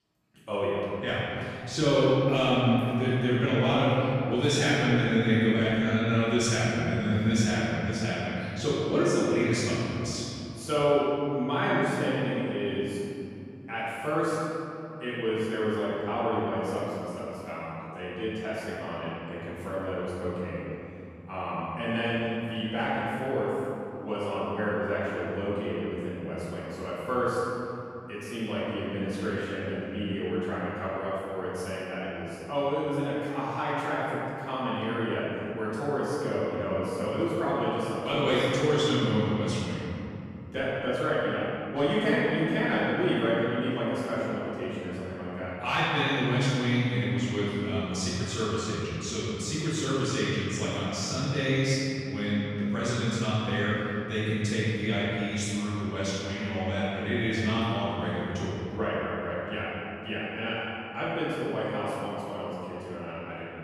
Oh, yeah. Yeah. So um, there, there have been a lot of, well, this happened, and then they go back, and no, now this happened, and then this happened, and this happened. So, what is the latest on this? So, my understanding is at first, it was there was like a powdery white substance that was found. They did testing on it, they confirmed that it was cocaine. Um, and then the back and forth was on where it was actually located within the West Wing. So, at first, it seemed like the administration and the media were trying to cover up for it, saying that it was, oh, it was in a, a high trafficked common area where tourists go, you know, so it was probably just something by tourist. the way, tourists don't go in the West wing that that's right, yeah. Well you can you can I believe right but you need like a special invitation or something like that. I've been in the West Wing and it was with um, a secret service agent. So secret Service agents like on Sundays when the president's not there, they can take VIPs through the West Wing mm-hmm. and all that but mm-hmm. it is not on the regular tour. Right, right right yeah yeah and I, I've been to the White House once when I was a kid too and I, I didn't